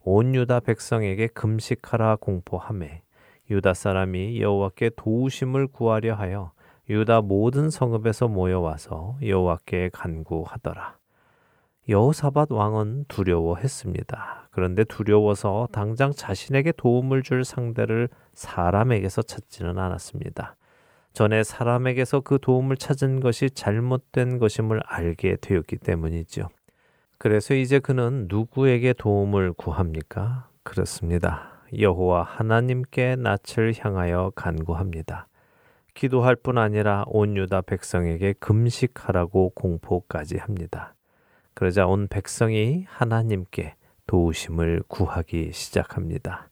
온 유다 백성에게 금식하라 공포함에 유다 사람이 여호와께 도우심을 구하려 하여 유다 모든 성읍에서 모여와서 여호와께 간구하더라. 여호사밧 왕은 두려워했습니다. 그런데 두려워서 당장 자신에게 도움을 줄 상대를 사람에게서 찾지는 않았습니다. 전에 사람에게서 그 도움을 찾은 것이 잘못된 것임을 알게 되었기 때문이죠. 그래서 이제 그는 누구에게 도움을 구합니까? 그렇습니다. 여호와 하나님께 낯을 향하여 간구합니다. 기도할 뿐 아니라 온 유다 백성에게 금식하라고 공포까지 합니다. 그러자 온 백성이 하나님께 도우심을 구하기 시작합니다.